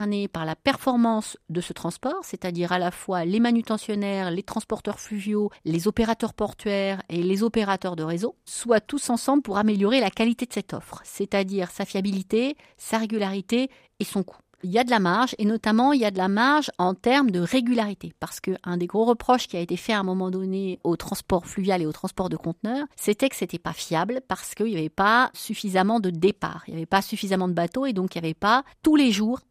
par la performance de ce transport, c'est-à-dire à la fois les manutentionnaires, les transporteurs fluviaux, les opérateurs portuaires et les opérateurs de réseau, soient tous ensemble pour améliorer la qualité de cette offre, c'est-à-dire sa fiabilité, sa régularité et son coût. Il y a de la marge et notamment il y a de la marge en termes de régularité. Parce que un des gros reproches qui a été fait à un moment donné au transport fluvial et au transport de conteneurs, c'était que ce n'était pas fiable parce qu'il n'y avait pas suffisamment de départs. Il n'y avait pas suffisamment de bateaux et donc il n'y avait pas tous les jours